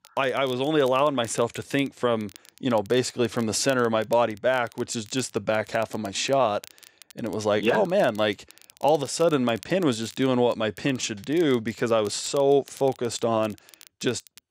I, I was only allowing myself to think from, you know, basically from the center of my body back, which is just the back half of my shot and it was like yeah. oh man like all of a sudden my pin was just doing what my pin should do because i was so focused on just